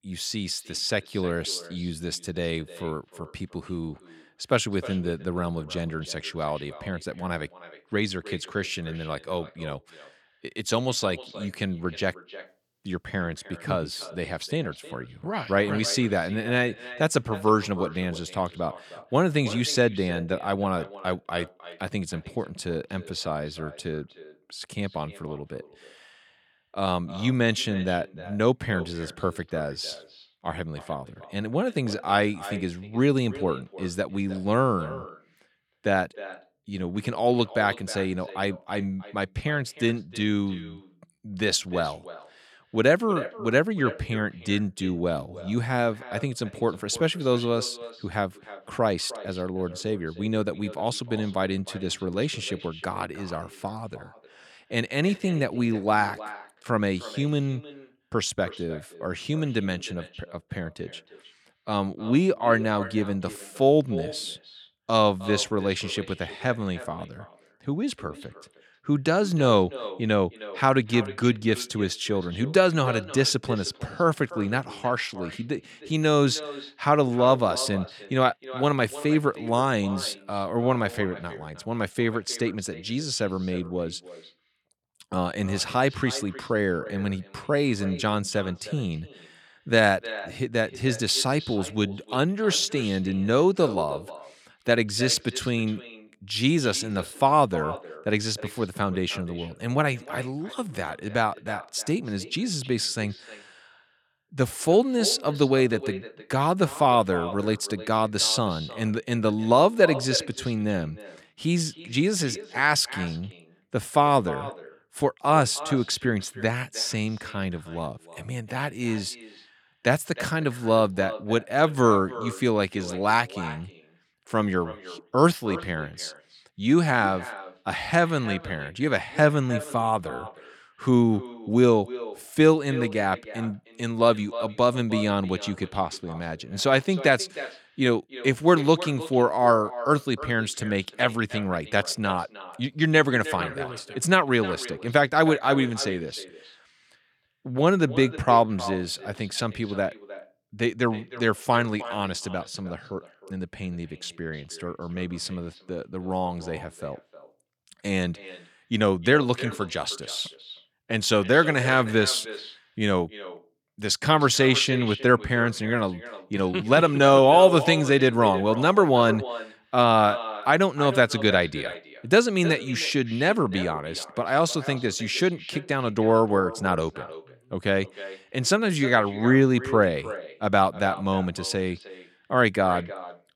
you see the secularists use this today for for people who, especially within the the realm of gender and sexuality, of parents that want to have a raise their kids Christian and they're like, oh, you know, it's almost like you can reject. Your parents because mm-hmm. they have standards for you, right? Right, right. and we see that, and, and I that's a perversion of what Dan just talked about. One of the things you said, Dan, that I want to, I, I, I, think it's important to emphasize or to camp on for a little bit. Um, you mentioned that no parent is as perfect as our heavenly Father, and one of the things I think is really important is that we learn that, you know, we can all look back and say, you know, I, I, my parents didn't do this well. Whatever, whatever your parent didn't do well, you have. I think it's important for, especially for those of us who have Christ as our Lord and Savior, we know that we've also been invited into this relationship where God is our Father. And anything that we lack from a human perspective or human dimension of, of parentage, um, we are now given the fullness of this relationship with a Heavenly Father who is perfect who does know you know how to give good gifts to his children who does know how to discipline us perfectly not harshly he, he knows how to love us and you know one of my favorite lines uh, or one of my favorite not lines one of my favorite statements that jesus ever made was uh, in his high priestly prayer and when he prays in john 17 that that his disciples would understand and know the love that exists between jesus and the father that exists before the foundation of the world. And what I I love that about that statement is Jesus is basically saying the fullness of the way that the God the Father relates to God the Son and the, and the love that exists between them. He's Jesus is asking the Father for us to experience that same kind of love. And man, that is that's the kind of love that whatever you feel like is lacking from your earthly parents, you have a heavenly parent. You have a heavenly father who will fill in the gap and love you above and beyond what you could possibly imagine. And so I think that's, you know, if we're looking for our earthly parents to make everything right, that's not, you're never going to find it's that. Realistic. It's not realistic. In fact, I would, I would even say this. One of the big problems is I think some people that they they're they're finally honest about some of the hurt and the pain they've experienced or, or maybe some of the, the the wrongs they have felt. And you know, they're looking for justice. And so they're gonna have this, you know, this conversation with their parents and you're gonna, you know let them know all the things they did wrong. Well, number one, uh, I don't know if that's a good idea. It doesn't mean that you should never be honest, but I also think this you shouldn't kick down a door where it's not open, mm-hmm. okay? And sometimes you gotta really pray about that moment to say, all right, God,